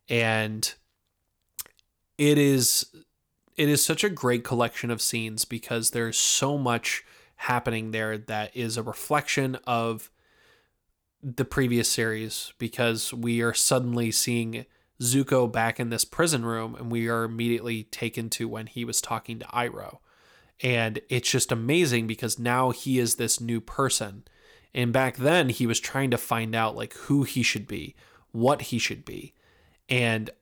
and it is it is such a great collection of scenes because there's so much Happening there that is a reflection of the previous series because we are suddenly seeing Zuko back in this prison room, and we are immediately taken to when he was talking to Iroh. And it's just amazing because now he is this new person. And back then, he was trying to find out like who he should be, what he should be. And